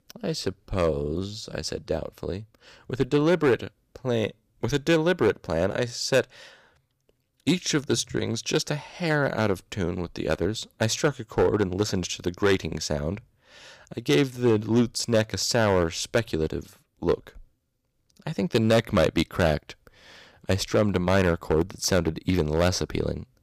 i suppose i said doubtfully with a deliberate plan with a deliberate plan i set each of the strings just a hair out of tune with the others, I struck a chord and listened to the grating sound. I gave the lute's neck a sour, speculative look. I think the neck might be cracked. I strummed a minor chord that sounded even less appealing.